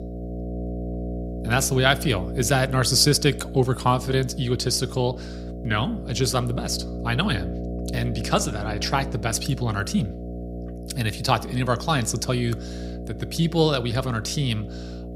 And that's the way I feel. Is that narcissistic, overconfidence, egotistical? No, I just I'm the best. I know I am, and because of that, I attract the best people on our team. And if you talk to any of our clients, they'll tell you that the people that we have on our team.